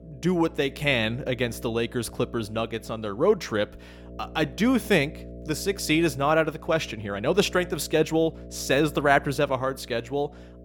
do what they can against the Lakers, Clippers, Nuggets on their road trip, I do think the sixth seed is not out of the question here. I know the strength of schedule says the Raptors have a hard schedule.